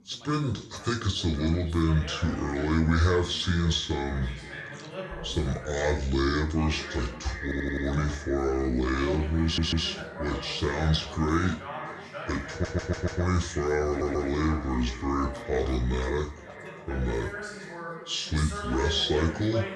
It's been, I think it's a little bit too early. We have seen some some odd layovers, like 24-hour layovers, which sounds great. But 24-hour layover is very problematic from a sleep-rest cycle